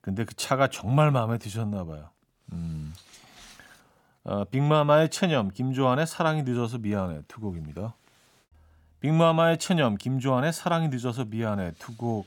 예, 차가 정말 마음에 드셨나 봐요. 음. 어, 빅마마의 체념, 김조한의 사랑이 늦어서 미안해 투 곡입니다 빅마마의 체념, 김조한의 사랑이 늦어서 미안해 투곡